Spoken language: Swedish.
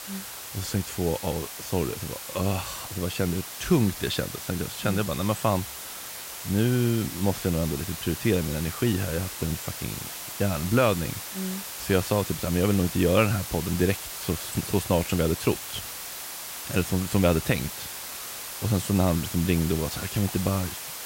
Mm. Och sen två, oh, sorry. så tänkte jag bara, oh. så a och det var kände jag hur tungt det kändes. Så jag kände så jag bara, när man fan, nu måste jag nog ändå lite prioritera min energi här, jag har haft en fucking hjärnblödning. Mm. Så jag sa typ, så här, men jag vill nog inte göra den här podden direkt så, så snart som vi hade trott. Eller så, som vi hade tänkt. Och sen så när han liksom ringde och var så här: kan vi inte bara